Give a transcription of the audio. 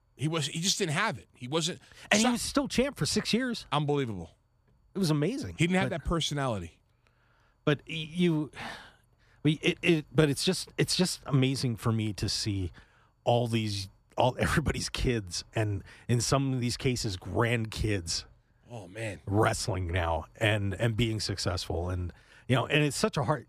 he was he just didn't have it he wasn't and not, he was still champ for six years unbelievable it was amazing he didn't but, have that personality but you we, it it. but it's just it's just amazing for me to see all these all everybody's kids, and in some of these cases, grandkids. Oh man! Wrestling now, and and being successful, and you know, and it's such a hard,